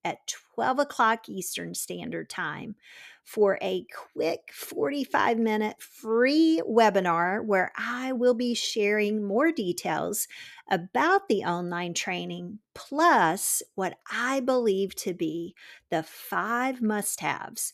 at 12 o'clock Eastern Standard Time. For a quick 45 minute free webinar, where I will be sharing more details about the online training plus what I believe to be the five must haves